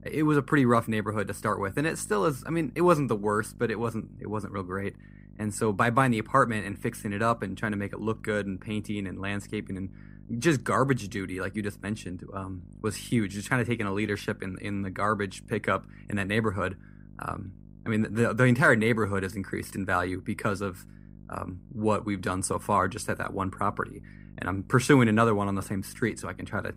it was a pretty rough neighborhood to start with, and it still is. I mean, it wasn't the worst, but it wasn't it wasn't real great. And so by buying the apartment and fixing it up and trying to make it look good and painting and landscaping and just garbage duty, like you just mentioned, um, was huge. Just kind of taking a leadership in, in the garbage pickup in that neighborhood. Um, I mean, the the entire neighborhood has increased in value because of um, what we've done so far. Just at that one property, and I'm pursuing another one on the same street, so I can try to